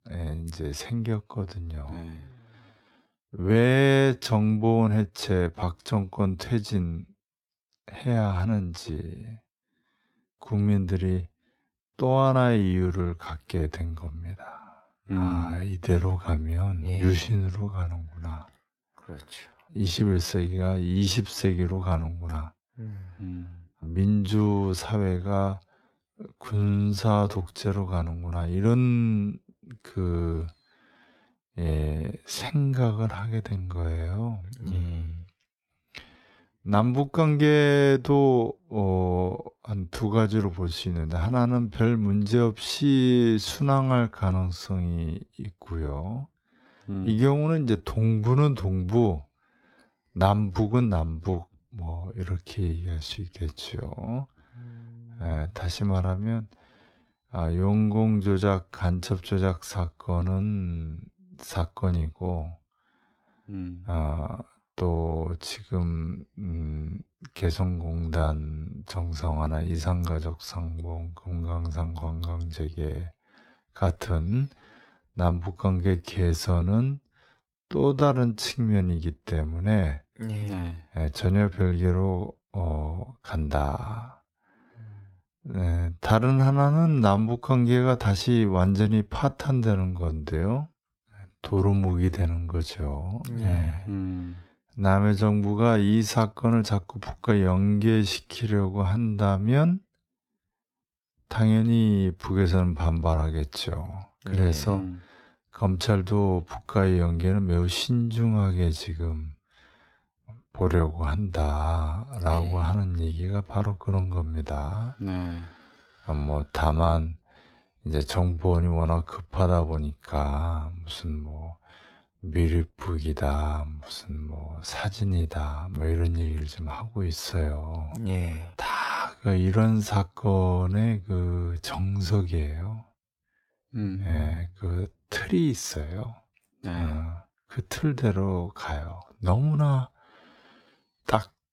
이제 생겼거든요. 네. 왜 정보원 해체, 박정권 퇴진 해야 하는지, 국민들이 또 하나의 이유를 갖게 된 겁니다. 음. 아, 이대로 가면 예. 유신으로 가는구나. 그렇죠. 21세기가 20세기로 가는구나. 음. 민주사회가 군사 독재로 가는구나. 이런 그 예, 생각을 하게 된 거예요. 음. 음. 남북관계도 어, 한두 가지로 볼수 있는데, 하나는 별 문제 없이 순항할 가능성이 있고요. 음. 이 경우는 이제 동부는 동부. 남북은 남북 뭐 이렇게 얘기할 수 있겠죠 음. 에, 다시 말하면 아, 용공조작 간첩 조작 사건은 사건이고 음. 어, 또 지금 음, 개성공단 정상화나 이상가족상봉 건강상 관광재계 같은 남북관계 개선은 또 다른 측면이기 때문에 음. 에, 전혀 별개로 어, 간다 음. 에, 다른 하나는 남북관계가 다시 완전히 파탄되는 건데요 도루묵이 되는 거죠 음. 남해 정부가 이 사건을 자꾸 북과 연계시키려고 한다면 당연히 북에서는 반발하겠죠. 그래서 네. 검찰도 북과의 연계는 매우 신중하게 지금 보려고 한다라고 네. 하는 얘기가 바로 그런 겁니다. 네. 뭐 다만 이제 정부원이 워낙 급하다 보니까 무슨 뭐 미리북이다, 무슨 뭐 사진이다, 뭐 이런 얘기를 좀 하고 있어요. 네. 다 이런 사건의 그 정석이에요. 예, 음. 네, 그 틀이 있어요. 네. 그 틀대로 가요. 너무나